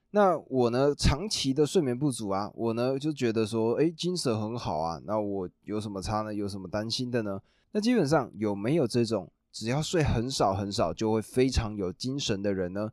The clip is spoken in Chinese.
那我呢长期的睡眠不足啊，我呢就觉得说，诶，精神很好啊，那我有什么差呢？有什么担心的呢？那基本上有没有这种只要睡很少很少就会非常有精神的人呢